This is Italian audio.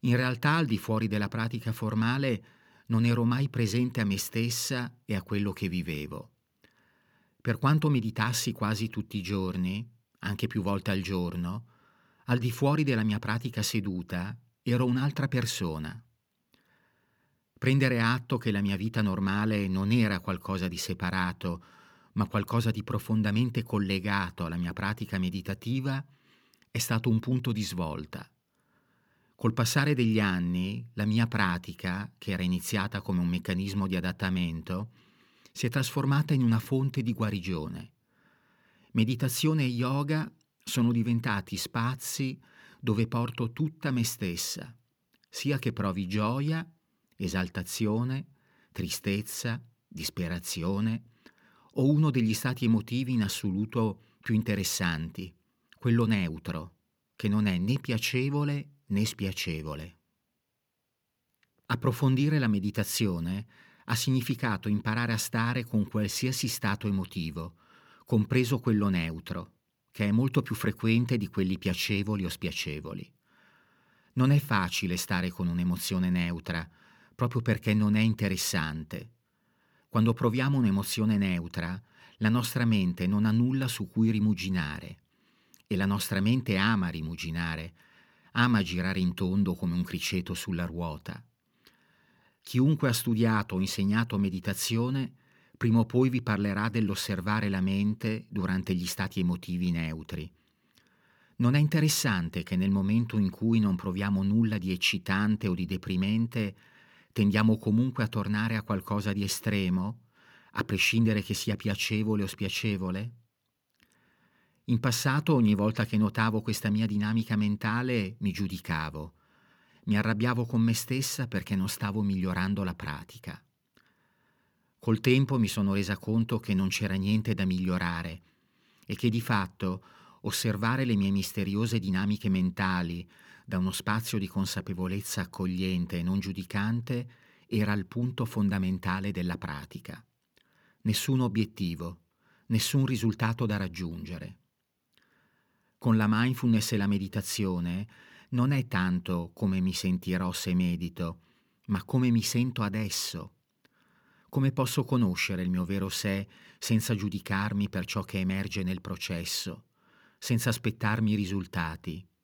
In realtà al di fuori della pratica formale non ero mai presente a me stessa e a quello che vivevo. Per quanto meditassi quasi tutti i giorni, anche più volte al giorno, al di fuori della mia pratica seduta ero un'altra persona. Prendere atto che la mia vita normale non era qualcosa di separato, ma qualcosa di profondamente collegato alla mia pratica meditativa, è stato un punto di svolta. Col passare degli anni la mia pratica, che era iniziata come un meccanismo di adattamento, si è trasformata in una fonte di guarigione. Meditazione e yoga sono diventati spazi dove porto tutta me stessa, sia che provi gioia, esaltazione, tristezza, disperazione o uno degli stati emotivi in assoluto più interessanti quello neutro, che non è né piacevole né spiacevole. Approfondire la meditazione ha significato imparare a stare con qualsiasi stato emotivo, compreso quello neutro, che è molto più frequente di quelli piacevoli o spiacevoli. Non è facile stare con un'emozione neutra, proprio perché non è interessante. Quando proviamo un'emozione neutra, la nostra mente non ha nulla su cui rimuginare. E la nostra mente ama rimuginare, ama girare in tondo come un criceto sulla ruota. Chiunque ha studiato o insegnato meditazione, prima o poi vi parlerà dell'osservare la mente durante gli stati emotivi neutri. Non è interessante che nel momento in cui non proviamo nulla di eccitante o di deprimente, tendiamo comunque a tornare a qualcosa di estremo, a prescindere che sia piacevole o spiacevole? In passato, ogni volta che notavo questa mia dinamica mentale, mi giudicavo, mi arrabbiavo con me stessa perché non stavo migliorando la pratica. Col tempo mi sono resa conto che non c'era niente da migliorare e che di fatto osservare le mie misteriose dinamiche mentali da uno spazio di consapevolezza accogliente e non giudicante era il punto fondamentale della pratica. Nessun obiettivo, nessun risultato da raggiungere. Con la mindfulness e la meditazione non è tanto come mi sentirò se medito, ma come mi sento adesso. Come posso conoscere il mio vero sé senza giudicarmi per ciò che emerge nel processo, senza aspettarmi risultati.